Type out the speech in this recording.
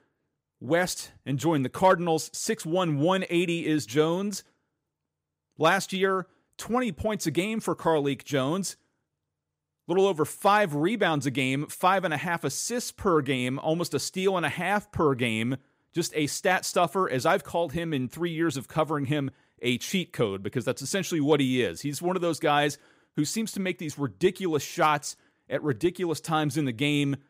west and join the Cardinals. 6'1-180 is Jones. Last year, 20 points a game for Carleek Jones. A little over five rebounds a game, five and a half assists per game, almost a steal and a half per game. Just a stat stuffer, as I've called him in three years of covering him, a cheat code, because that's essentially what he is. He's one of those guys who seems to make these ridiculous shots at ridiculous times in the game.